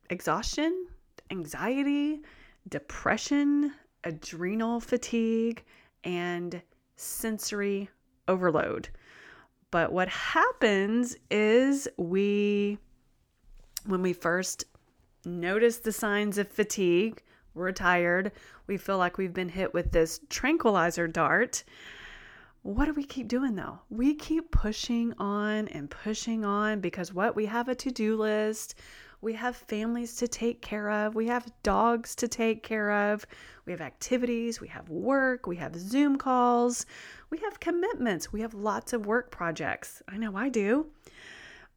exhaustion, anxiety, depression, adrenal fatigue, and sensory overload. But what happens is we, when we first notice the signs of fatigue, we're tired, we feel like we've been hit with this tranquilizer dart. What do we keep doing though? We keep pushing on and pushing on because what? We have a to do list. We have families to take care of. We have dogs to take care of. We have activities, we have work, we have Zoom calls. We have commitments. We have lots of work projects. I know I do.